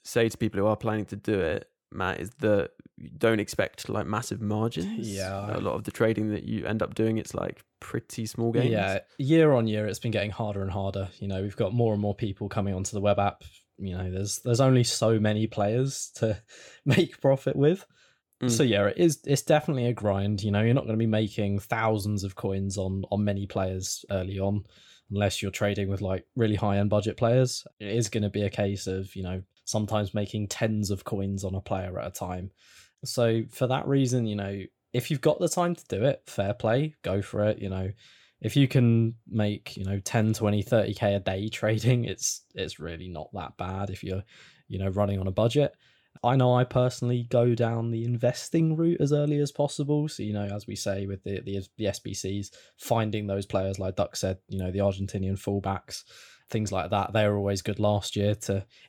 say to people who are planning to do it. Matt, is that you don't expect like massive margins? Yeah. A lot of the trading that you end up doing, it's like pretty small games. Yeah. Year on year it's been getting harder and harder. You know, we've got more and more people coming onto the web app. You know, there's there's only so many players to make profit with. Mm. So yeah, it is it's definitely a grind. You know, you're not gonna be making thousands of coins on on many players early on unless you're trading with like really high-end budget players. It is gonna be a case of, you know sometimes making tens of coins on a player at a time so for that reason you know if you've got the time to do it fair play go for it you know if you can make you know 10 20 30k a day trading it's it's really not that bad if you're you know running on a budget I know I personally go down the investing route as early as possible. So you know, as we say with the the, the SBCs, finding those players like Duck said, you know, the Argentinian fullbacks, things like that. They are always good. Last year, to